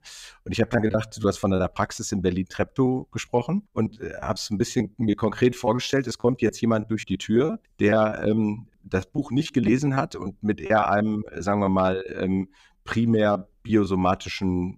Und ich habe dann gedacht, du hast von einer Praxis in Berlin-Treptow gesprochen und äh, habe es ein bisschen mir konkret vorgestellt, es kommt jetzt jemand durch die Tür, der ähm, das Buch nicht gelesen hat und mit eher einem, sagen wir mal, ähm, primär biosomatischen,